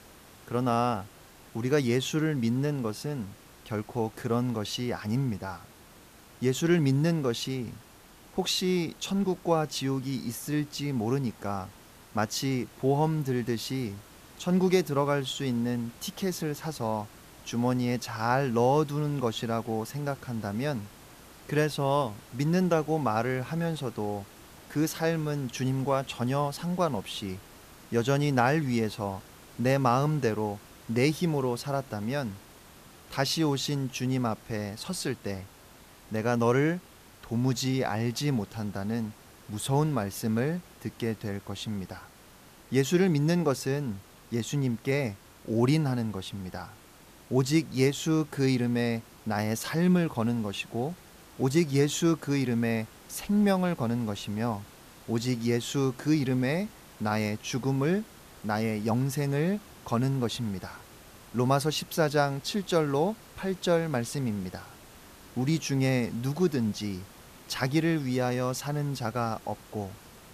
그러나 우리가 예수를 믿는 것은 결코 그런 것이 아닙니다. 예수를 믿는 것이 혹시 천국과 지옥이 있을지 모르니까 마치 보험 들듯이 천국에 들어갈 수 있는 티켓을 사서 주머니에 잘 넣어두는 것이라고 생각한다면 그래서 믿는다고 말을 하면서도 그 삶은 주님과 전혀 상관없이 여전히 날 위해서 내 마음대로 내 힘으로 살았다면 다시 오신 주님 앞에 섰을 때 내가 너를 도무지 알지 못한다는 무서운 말씀을 듣게 될 것입니다. 예수를 믿는 것은 예수님께 올인하는 것입니다. 오직 예수 그 이름에 나의 삶을 거는 것이고 오직 예수 그 이름에 생명을 거는 것이며 오직 예수 그 이름에 나의 죽음을 나의 영생을 거는 것입니다. 로마서 14장 7절로 8절 말씀입니다. 우리 중에 누구든지 자기를 위하여 사는 자가 없고